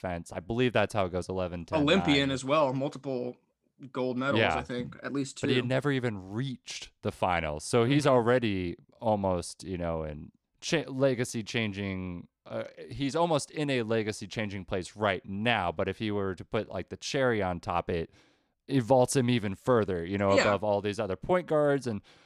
I believe that's how it goes 11, 10, Olympian as well, multiple. Gold medals, yeah. I think, at least two. But he had never even reached the finals. So he's mm-hmm. already almost, you know, in cha- legacy changing. Uh, he's almost in a legacy changing place right now. But if he were to put like the cherry on top, it, it vaults him even further, you know, yeah. above all these other point guards. And